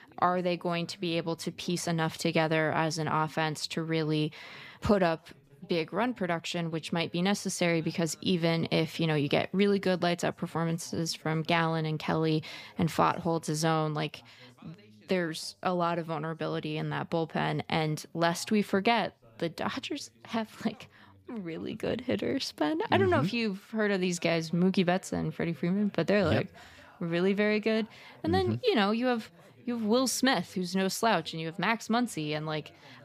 Are they going to be able to piece enough together as an offense to really put up big run production, which might be necessary because even if you know you get really good lights up performances from Gallon and Kelly and Fought holds his own like. There's a lot of vulnerability in that bullpen, and lest we forget, the Dodgers have like really good hitters. Ben, I mm-hmm. don't know if you've heard of these guys, Mookie Betts and Freddie Freeman, but they're like yep. really very good. And mm-hmm. then you know you have you have Will Smith, who's no slouch, and you have Max Muncie, and like